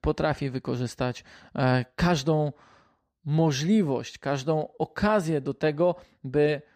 potrafi wykorzystać każdą możliwość, każdą okazję do tego, by